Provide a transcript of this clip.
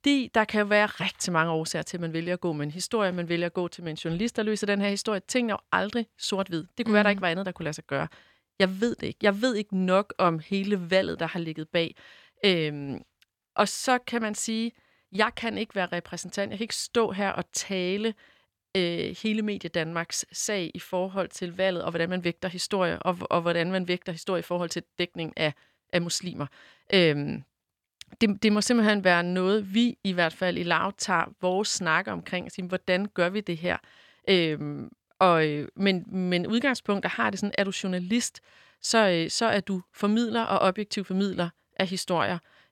der kan jo være rigtig mange årsager til, at man vælger at gå med en historie, man vælger at gå til med en journalist og løse den her historie. Ting er jo aldrig sort-hvid. Det kunne mm. være, der ikke var andet, der kunne lade sig gøre. Jeg ved det ikke. Jeg ved ikke nok om hele valget, der har ligget bag... Øhm, og så kan man sige jeg kan ikke være repræsentant jeg kan ikke stå her og tale øh, hele Danmarks sag i forhold til valget og hvordan man vægter historie og, og hvordan man vægter historie i forhold til dækning af, af muslimer øhm, det, det må simpelthen være noget vi i hvert fald i lav tager vores snak omkring og sige, hvordan gør vi det her øhm, og, men udgangspunkt udgangspunktet har det sådan, er du journalist så, så er du formidler og objektiv formidler af historier, øh,